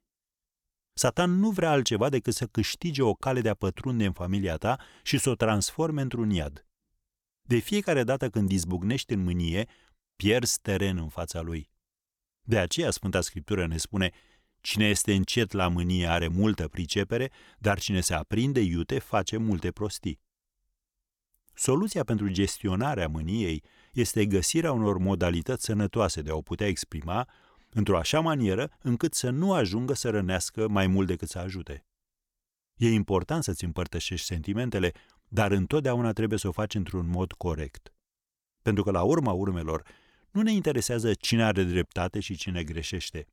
Satan nu vrea altceva decât să câștige o cale de a pătrunde în familia ta și să o transforme într-un iad. De fiecare dată când izbucnești în mânie, pierzi teren în fața lui. De aceea Sfânta Scriptură ne spune, Cine este încet la mânie are multă pricepere, dar cine se aprinde iute, face multe prostii. Soluția pentru gestionarea mâniei este găsirea unor modalități sănătoase de a o putea exprima într-o așa manieră încât să nu ajungă să rănească mai mult decât să ajute. E important să-ți împărtășești sentimentele, dar întotdeauna trebuie să o faci într-un mod corect. Pentru că la urma urmelor, nu ne interesează cine are dreptate și cine greșește